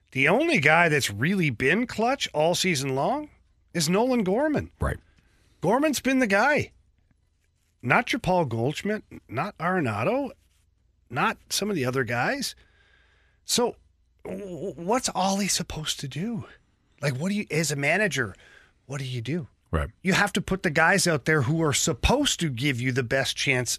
The only guy that's really been clutch all season long is Nolan Gorman. Right, Gorman's been the guy. Not your Paul Goldschmidt, not Arenado, not some of the other guys. So, what's Ollie supposed to do? Like, what do you, as a manager, what do you do? Right. You have to put the guys out there who are supposed to give you the best chance